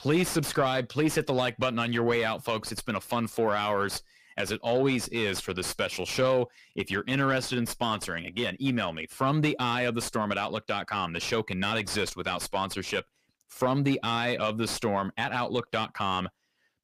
subscribe please hit the like button on your way out folks it's been a fun four hours as it always is for this special show if you're interested in sponsoring again email me from the eye of the storm at outlook.com the show cannot exist without sponsorship from the eye of the storm at outlook.com